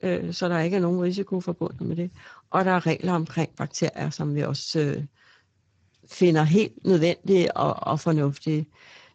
øh, så der ikke er nogen risiko forbundet med det. Og der er regler omkring bakterier, som vi også øh, finder helt nødvendige og, og fornuftige.